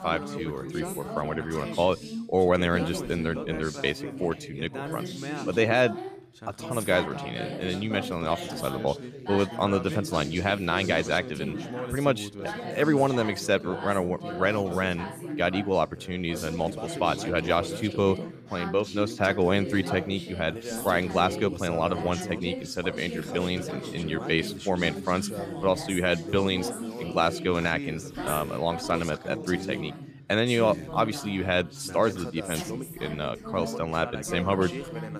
two or three four front, whatever you want to call it, or when they were in just in their in their basic four two nickel fronts. But they had a ton of guys routine and then you mentioned on the offensive side of the ball. But with on the defensive line you have nine guys active and pretty much every one of them except Renal Reynold Wren got equal opportunities on multiple spots. You had Josh Tupo playing both nose tackle and three technique. You had Ryan Glasgow playing a lot of one technique instead of Andrew Billings in, in your base four man fronts, but also you had Billings in Glasgow and Atkins um, alongside him at, at three technique. And then you obviously you had the stars of the defense in, in uh, Carlos lap and Sam Hubbard